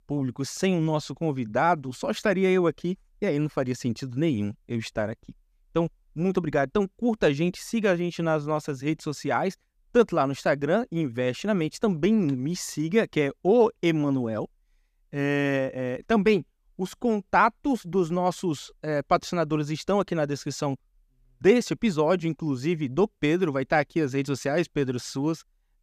público, sem o nosso convidado, só estaria eu aqui e aí não faria sentido nenhum eu estar aqui então muito obrigado então curta a gente siga a gente nas nossas redes sociais tanto lá no Instagram investe na mente também me siga que é o Emanuel é, é, também os contatos dos nossos é, patrocinadores estão aqui na descrição desse episódio inclusive do Pedro vai estar aqui as redes sociais Pedro Suas